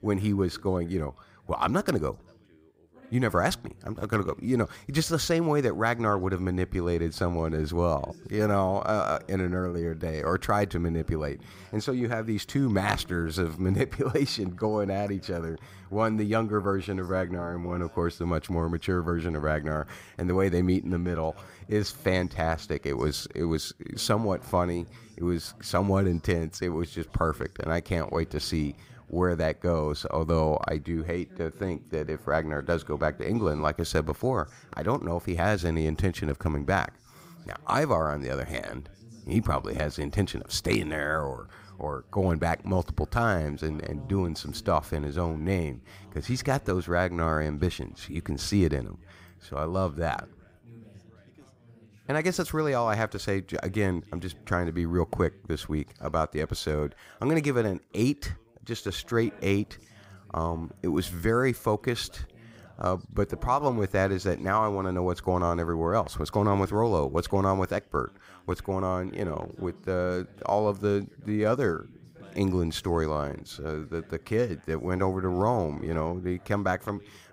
when he was going, you know, well, I'm not going to go. You never ask me, I'm not going to go you know just the same way that Ragnar would have manipulated someone as well, you know uh, in an earlier day or tried to manipulate, and so you have these two masters of manipulation going at each other, one the younger version of Ragnar, and one of course the much more mature version of Ragnar, and the way they meet in the middle is fantastic it was it was somewhat funny, it was somewhat intense, it was just perfect, and I can't wait to see. Where that goes, although I do hate to think that if Ragnar does go back to England, like I said before, I don't know if he has any intention of coming back. Now, Ivar, on the other hand, he probably has the intention of staying there or, or going back multiple times and, and doing some stuff in his own name because he's got those Ragnar ambitions. You can see it in him. So I love that. And I guess that's really all I have to say. Again, I'm just trying to be real quick this week about the episode. I'm going to give it an 8 just a straight eight um, it was very focused uh, but the problem with that is that now i want to know what's going on everywhere else what's going on with Rolo what's going on with eckbert what's going on you know with uh, all of the the other england storylines uh, the, the kid that went over to rome you know they come back from